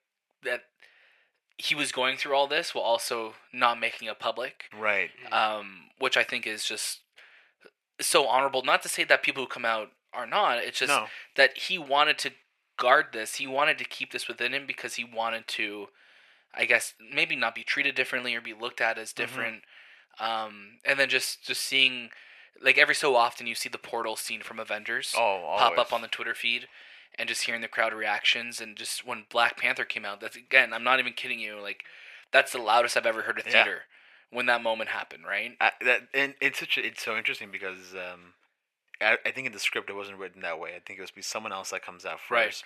that he was going through all this while also not making it public right mm-hmm. um, which i think is just so honorable not to say that people who come out are not it's just no. that he wanted to guard this he wanted to keep this within him because he wanted to i guess maybe not be treated differently or be looked at as different mm-hmm. Um, and then just, just seeing, like every so often, you see the portal scene from Avengers oh, pop up on the Twitter feed, and just hearing the crowd reactions. And just when Black Panther came out, that's again, I'm not even kidding you. Like, that's the loudest I've ever heard of theater yeah. when that moment happened. Right? Uh, that, and it's such a, it's so interesting because um, I, I think in the script it wasn't written that way. I think it was be someone else that comes out first. Right.